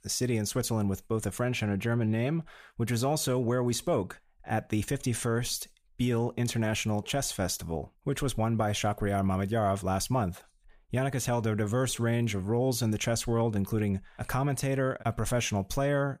a city in Switzerland with both a French and a German name, which is also where we spoke at the 51st. International Chess Festival, which was won by Shakriar Mamadyarov last month. Yannick has held a diverse range of roles in the chess world, including a commentator, a professional player,